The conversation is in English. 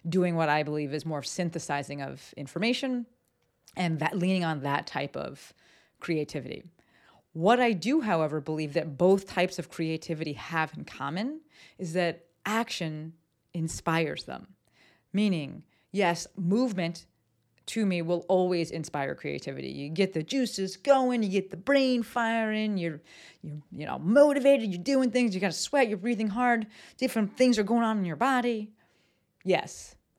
doing what I believe is more synthesizing of information and that leaning on that type of creativity. What I do, however, believe that both types of creativity have in common is that action inspires them. Meaning, yes, movement to me will always inspire creativity you get the juices going you get the brain firing you're you you know motivated you're doing things you got to sweat you're breathing hard different things are going on in your body yes